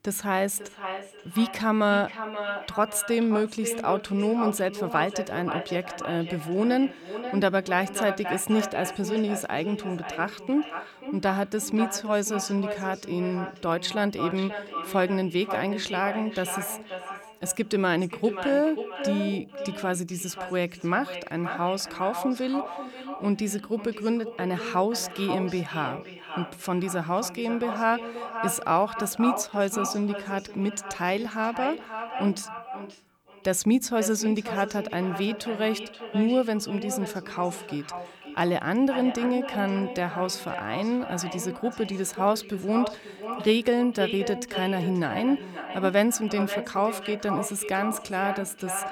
Das heißt, wie kann man trotzdem möglichst autonom und selbstverwaltet ein Objekt äh, bewohnen und aber gleichzeitig es nicht als persönliches Eigentum betrachten. Und da hat das Mietshäuser-Syndikat in Deutschland eben folgenden Weg eingeschlagen, dass es, es gibt immer eine Gruppe, die, die quasi dieses Projekt macht, ein Haus kaufen will und diese Gruppe gründet eine Haus GmbH. Und von dieser Haus GmbH ist auch das Mietshäuser-Syndikat mit Teilhaber und das Mietshäuser-Syndikat hat ein Vetorecht, nur wenn es um diesen Verkauf geht. Alle anderen Dinge kann der Hausverein, also diese Gruppe, die das Haus bewohnt, regeln, da redet keiner hinein. Aber wenn es um den Verkauf geht, dann ist es ganz klar, dass das